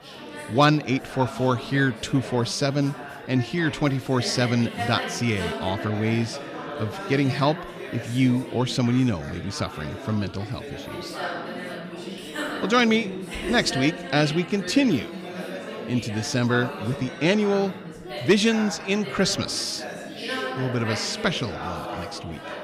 1 844 HERE247, and here247.ca offer ways of getting help. If you or someone you know may be suffering from mental health issues. Well, join me next week as we continue into December with the annual Visions in Christmas. A little bit of a special one next week.